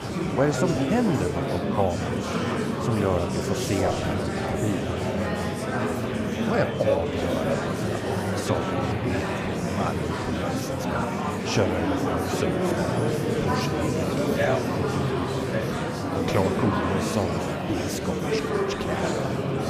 Vad är det som händer bakom kamerorna som gör att vi får se de här olika bilarna? Vad är avgörande för att Saga Norlén på Malmöpolisen ska köra över Öresundsbron i en Porsche 911 från 77 eller att Clark Olsson i Bill Skarsgårds